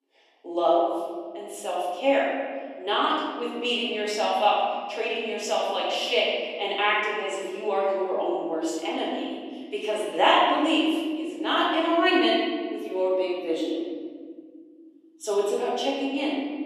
love, and self care, not with beating yourself up, treating yourself like shit, and acting as if you are your own worst enemy. Because that belief is not in alignment with your big vision. So it's about checking in